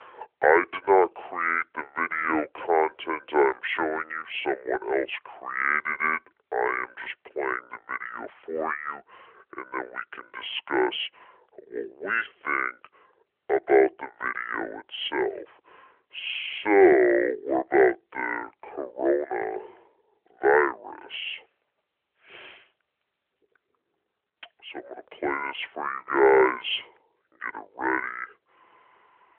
I did not create the video content I'm showing you, someone else created it. I am just playing the video for you, and then we can discuss what we think about the video itself. So, or about the coronavirus. So, I'm going to play this for you guys and get it ready,